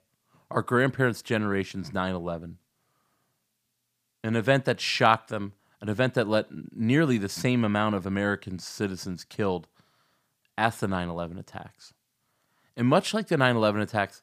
our grandparents' generations 9-11, an event that shocked them, an event that let nearly the same amount of american citizens killed as the 9-11 attacks. and much like the 9-11 attacks,